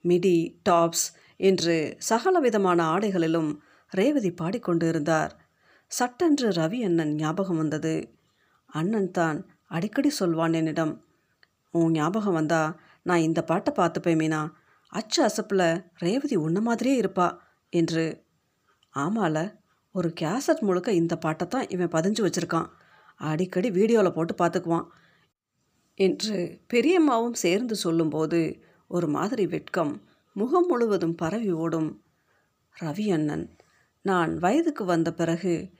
midi tops என்று சகலவிதமான ஆடைகளிலும் ரேவதி பாடிக்கொண்டிருந்தார் சட்டென்று ரவி அண்ணன் ஞாபகம் வந்தது அண்ணன் தான் அடிக்கடி சொல்வான் என்னிடம் உன் ஞாபகம் வந்தா நான் இந்த பாட்டை பார்த்துப்பேன் மீனா அச்சு அசப்பில் ரேவதி உன்ன மாதிரியே இருப்பா என்று ஆமால ஒரு கேசட் முழுக்க இந்த பாட்டை தான் இவன் பதிஞ்சு வச்சுருக்கான் அடிக்கடி வீடியோவில் போட்டு பார்த்துக்குவான் என்று பெரியம்மாவும் சேர்ந்து சொல்லும்போது ஒரு மாதிரி வெட்கம் முகம் முழுவதும் பரவி ஓடும் ரவி அண்ணன் நான் வயதுக்கு வந்த பிறகு